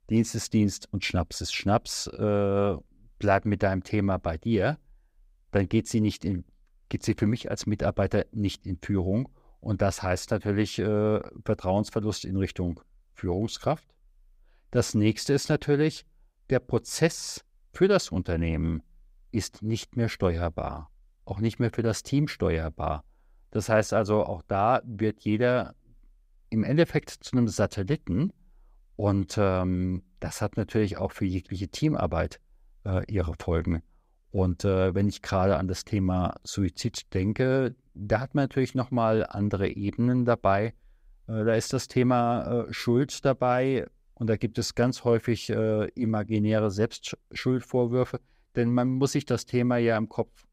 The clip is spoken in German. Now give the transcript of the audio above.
Dienst ist Dienst und Schnaps ist Schnaps, äh, bleib mit deinem Thema bei dir. Dann geht sie nicht, in, geht sie für mich als Mitarbeiter nicht in Führung und das heißt natürlich äh, Vertrauensverlust in Richtung Führungskraft. Das nächste ist natürlich der Prozess für das Unternehmen ist nicht mehr steuerbar, auch nicht mehr für das Team steuerbar. Das heißt also, auch da wird jeder im Endeffekt zu einem Satelliten und ähm, das hat natürlich auch für jegliche Teamarbeit äh, ihre Folgen. Und äh, wenn ich gerade an das Thema Suizid denke, da hat man natürlich noch mal andere Ebenen dabei. Äh, da ist das Thema äh, Schuld dabei. Und da gibt es ganz häufig äh, imaginäre Selbstschuldvorwürfe. Denn man muss sich das Thema ja im Kopf